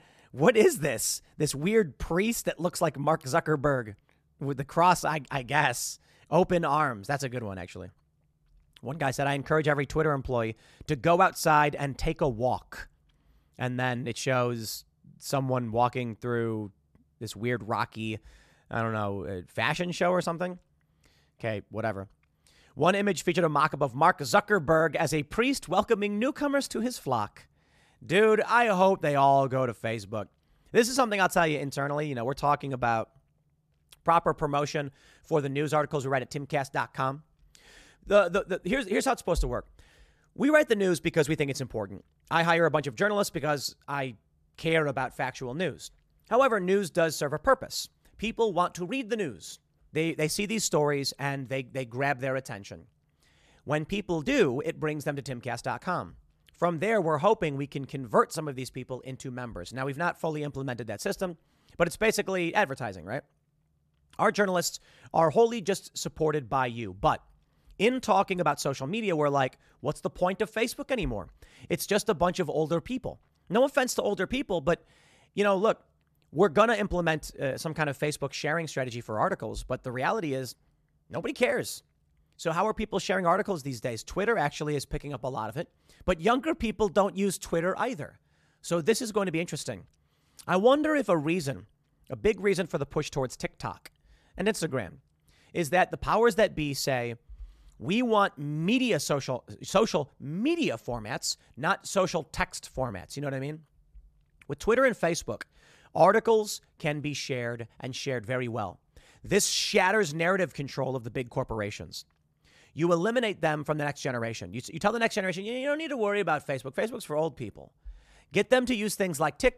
what is this? This weird priest that looks like Mark Zuckerberg with the cross, I, I guess. Open arms. That's a good one, actually. One guy said, I encourage every Twitter employee to go outside and take a walk. And then it shows someone walking through this weird, rocky, I don't know, fashion show or something. Okay, whatever. One image featured a mock up of Mark Zuckerberg as a priest welcoming newcomers to his flock. Dude, I hope they all go to Facebook. This is something I'll tell you internally, you know, we're talking about proper promotion for the news articles we write at timcast.com. The the, the here's, here's how it's supposed to work. We write the news because we think it's important. I hire a bunch of journalists because I care about factual news. However, news does serve a purpose. People want to read the news. They they see these stories and they they grab their attention. When people do, it brings them to timcast.com. From there we're hoping we can convert some of these people into members. Now we've not fully implemented that system, but it's basically advertising, right? Our journalists are wholly just supported by you. But in talking about social media we're like, what's the point of Facebook anymore? It's just a bunch of older people. No offense to older people, but you know, look, we're going to implement uh, some kind of Facebook sharing strategy for articles, but the reality is nobody cares. So how are people sharing articles these days? Twitter actually is picking up a lot of it, but younger people don't use Twitter either. So this is going to be interesting. I wonder if a reason, a big reason for the push towards TikTok and Instagram is that the powers that be say, we want media social social media formats, not social text formats, you know what I mean? With Twitter and Facebook, articles can be shared and shared very well. This shatters narrative control of the big corporations. You eliminate them from the next generation. You tell the next generation, you don't need to worry about Facebook, Facebook's for old people. Get them to use things like